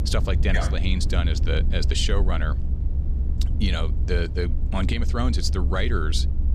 stuff like Dennis yeah. Lehane's done as the, as the showrunner. You know, the, the, on Game of Thrones, it's the writers